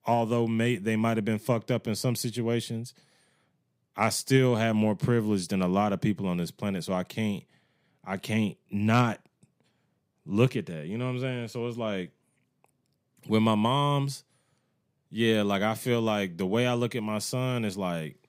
although may, they might have been fucked up in some situations, I still have more privilege than a lot of people on this planet. So I can't, I can't not look at that. You know what I'm saying? So it's like with my mom's, yeah. Like I feel like the way I look at my son is like.